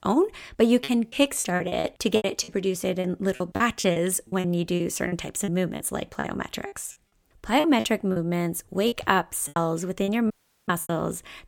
own, but you can kickstart it to get it to produce it in little batches when you do certain types of movements like plyometrics. Plyometric movements wake up cells within your muscles